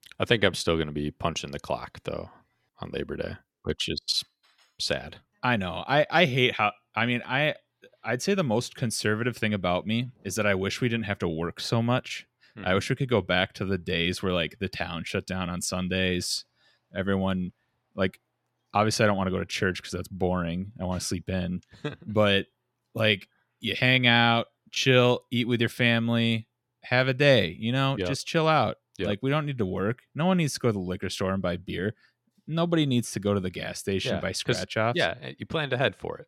I think I'm still going to be punching the clock though on Labor Day, which is sad. I know. I, I hate how, I mean, I, I'd say the most conservative thing about me is that I wish we didn't have to work so much. Hmm. I wish we could go back to the days where like the town shut down on Sundays. Everyone, like, obviously, I don't want to go to church because that's boring. I want to sleep in, but like, you hang out, chill, eat with your family. Have a day, you know, yep. just chill out. Yep. Like we don't need to work. No one needs to go to the liquor store and buy beer. Nobody needs to go to the gas station yeah, buy scratch offs. Yeah. You planned ahead for it.